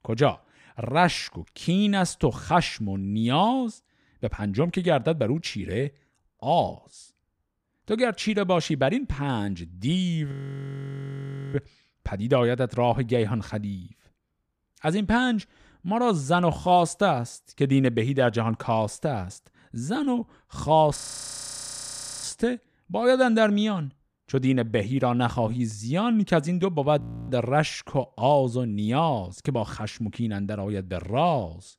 کجا؟ رشک و کین است و خشم و نیاز به پنجم که گردد بر او چیره آز تو گر چیره باشی بر این پنج دیو پدید آیدت راه گیهان خدیف از این پنج ما را زن و خواسته است که دین بهی در جهان کاسته است زن و خواسته باید در میان چو دین بهی را نخواهی زیان که از این دو بود رشک و آز و نیاز که با خشم و کین اندر آید به راز